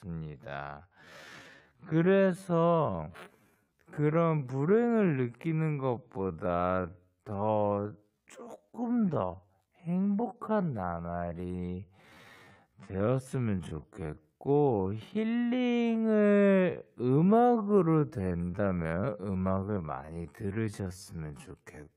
그래서 그런 불행을 느끼는 것보다 더 조금 더 행복한 나날이 되었으면 좋겠고 힐링을 음악으로 된다면 음악을 많이 들으셨으면